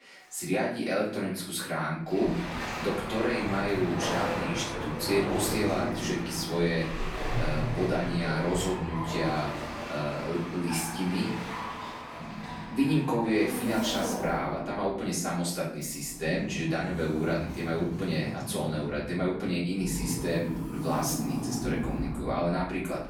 si riadi elektronickú schránku, do ktorej majú štátne inštitúcie posielať všetky svoje e, podania, rozhodnutia, e, listiny, Výnimkou je finančná správa. Tam má úplne samostatný systém, čiže daňové úrady, tie majú úplne, a colné úrady, tie majú úplne iný systém vlastný, cez ktoré komunikujú. Ale napríklad